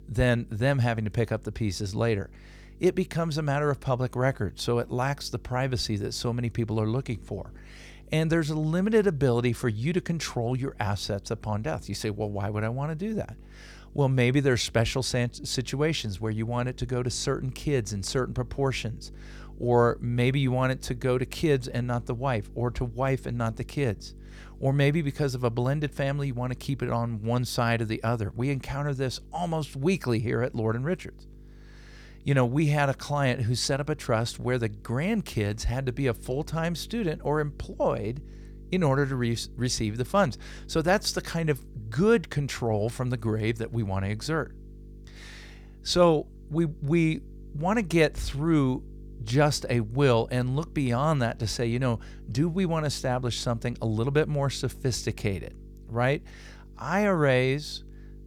than them having to pick up the pieces later. it becomes a matter of public record so it lacks the privacy that so many people are looking for and there's a limited ability for you to control your assets upon death you say well why would i want to do that. Well, maybe there are special situations where you want it to go to certain kids in certain proportions. Or maybe you want it to go to kids and not the wife, or to wife and not the kids. Or maybe because of a blended family, you want to keep it on one side or the other. We encounter this almost weekly here at Lord and Richards. You know, we had a client who set up a trust where the grandkids had to be a full time student or employed. In order to re- receive the funds. So that's the kind of good control from the grave that we want to exert. So we, we want to get through just a will and look beyond that to say, you know, do we want to establish something a little bit more sophisticated, right? IRAs,